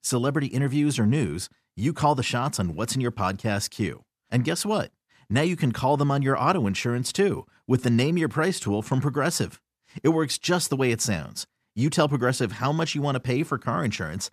celebrity interviews or news you call the shots on what's in your podcast queue and guess what now you can call them on your auto insurance too with the name your price tool from progressive it works just the way it sounds you tell progressive how much you want to pay for car insurance